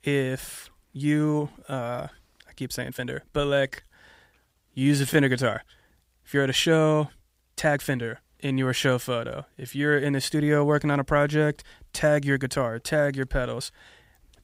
If you uh I keep saying fender, but like use a fender guitar if you're at a show, tag fender in your show photo. if you're in a studio working on a project, tag your guitar, tag your pedals.